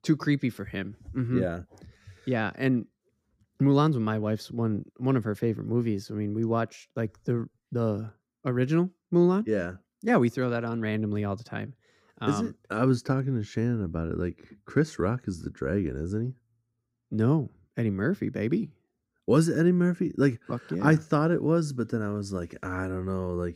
Too creepy for him. Mm-hmm. Yeah. Yeah, and Mulan's with my wife's one one of her favorite movies. I mean, we watched like the the original Mulan. Yeah. Yeah, we throw that on randomly all the time. Um, is it, I was talking to Shannon about it. Like, Chris Rock is the dragon, isn't he? No. Eddie Murphy, baby. Was it Eddie Murphy? Like, yeah. I thought it was, but then I was like, I don't know.